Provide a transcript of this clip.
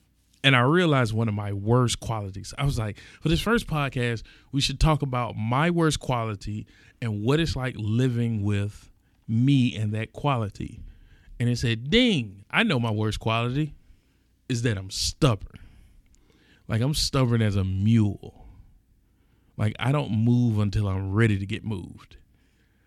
And I realized one of my worst qualities. I was like, for this first podcast, we should talk about my worst quality and what it's like living with me and that quality. And it said, Ding, I know my worst quality is that I'm stubborn. Like I'm stubborn as a mule. Like I don't move until I'm ready to get moved.